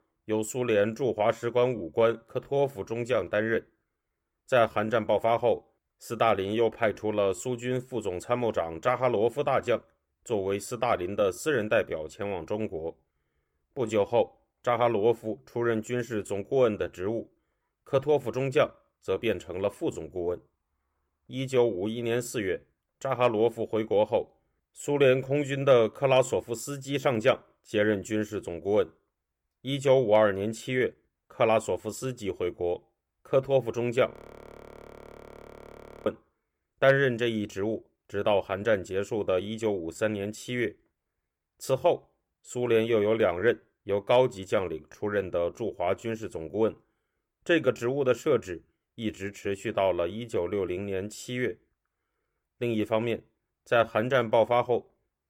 由苏联驻华使馆武官科托夫中将担任。在韩战爆发后，斯大林又派出了苏军副总参谋长扎哈罗夫大将作为斯大林的私人代表前往中国。不久后，扎哈罗夫出任军事总顾问的职务，科托夫中将则变成了副总顾问。1951年4月，扎哈罗夫回国后。苏联空军的克拉索夫斯基上将接任军事总顾问。一九五二年七月，克拉索夫斯基回国，科托夫中将问，担任这一职务直到韩战结束的一九五三年七月。此后，苏联又有两任由高级将领出任的驻华军事总顾问，这个职务的设置一直持续到了一九六零年七月。另一方面。在韩战爆发后